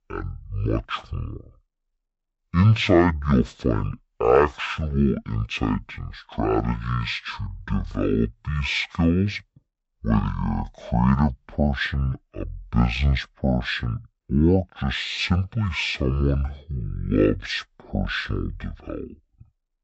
and much more. Inside, you'll find actionable insights and strategies to develop these skills, whether you're a creative person, a business person, or just simply someone who loves personal development.